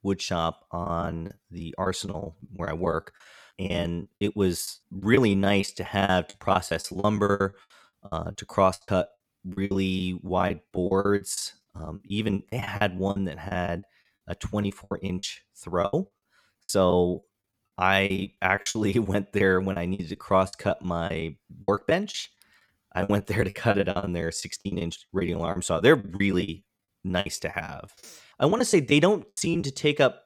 wood shop on the arsenal where i work and it was really nice to have to process lumber uh, to cross-cut Really wide boards. Um, even they had one that had a 24 inch throw. So I actually went there when I needed to cross cut my workbench. I went there to cut it on their 16 inch radial arm saw. They're really nice to have. I want to say they don't seem to take up.